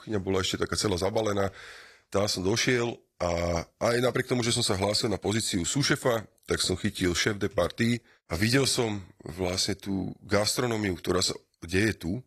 bola ešte taká celá zabalená. Tam som došiel a aj napriek tomu, že som sa hlásil na pozíciu súšefa, tak som chytil šéf de party a videl som vlastne tú gastronómiu, ktorá sa deje tu,